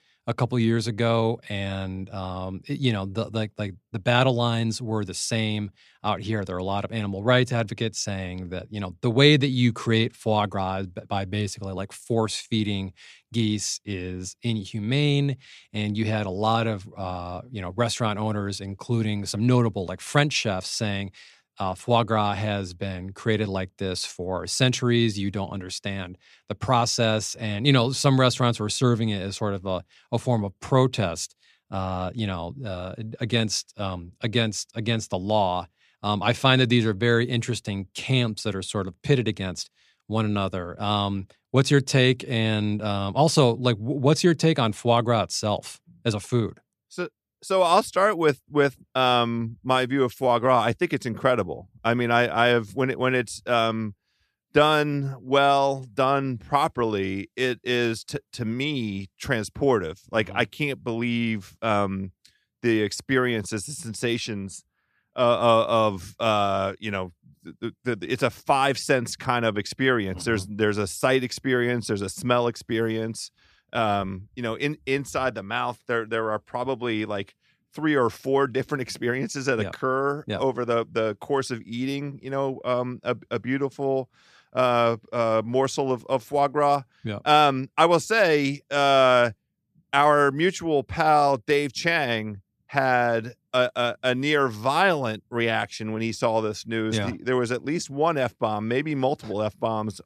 a couple years ago, and um, it, you know, like the, the, like the battle lines were the same out here. There are a lot of animal rights advocates saying that you know the way that you create foie gras by basically like force feeding geese is inhumane and you had a lot of uh, you know restaurant owners including some notable like french chefs saying uh, foie gras has been created like this for centuries you don't understand the process and you know some restaurants were serving it as sort of a, a form of protest uh, you know uh, against um, against against the law um, i find that these are very interesting camps that are sort of pitted against one another um, what's your take and um, also like w- what's your take on foie gras itself as a food so so I'll start with with um, my view of foie gras I think it's incredible I mean I I have when it when it's um, done well done properly it is t- to me transportive like I can't believe um, the experiences the sensations uh, uh, of uh, you know, the, the, the, it's a five sense kind of experience. there's there's a sight experience, there's a smell experience. Um, you know, in inside the mouth, there there are probably like three or four different experiences that yeah. occur yeah. over the the course of eating, you know, um, a, a beautiful uh, a morsel of, of foie gras. Yeah. Um, I will say uh, our mutual pal, Dave Chang, had a, a, a near violent reaction when he saw this news yeah. he, there was at least one f-bomb maybe multiple f-bombs